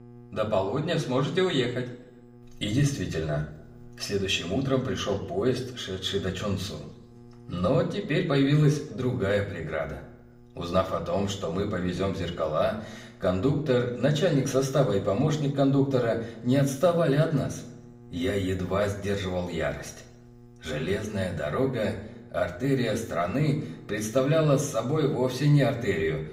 до полудня сможете уехать и действительно следующим утром пришел поезд шедший до чонсу но теперь появилась другая преграда Узнав о том, что мы повезем зеркала, кондуктор, начальник состава и помощник кондуктора не отставали от нас, я едва сдерживал ярость. Железная дорога, артерия страны, представляла собой вовсе не артерию,